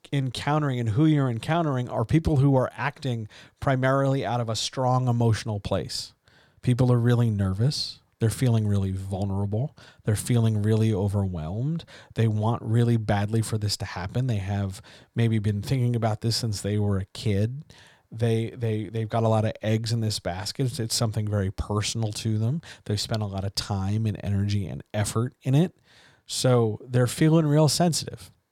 encountering and who you're encountering are people who are acting primarily out of a strong emotional place. People are really nervous, they're feeling really vulnerable, they're feeling really overwhelmed. They want really badly for this to happen. They have maybe been thinking about this since they were a kid. They they they've got a lot of eggs in this basket. It's something very personal to them. They've spent a lot of time and energy and effort in it. So, they're feeling real sensitive